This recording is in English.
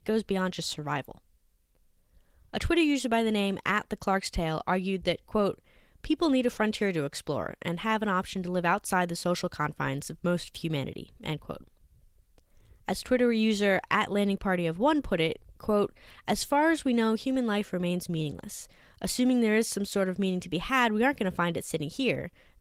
goes beyond just survival. A Twitter user by the name At the Clark's Tale argued that, quote, people need a frontier to explore and have an option to live outside the social confines of most humanity, end quote. As Twitter user At Landing Party of One put it, quote, as far as we know, human life remains meaningless. Assuming there is some sort of meaning to be had, we aren't going to find it sitting here,